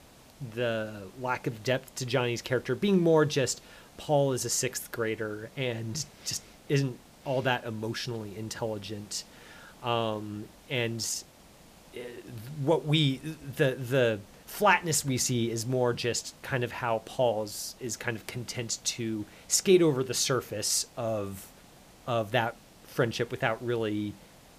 the lack of depth to Johnny's character being more just paul is a 6th grader and just isn't all that emotionally intelligent um, and what we the the flatness we see is more just kind of how paul's is kind of content to skate over the surface of of that friendship without really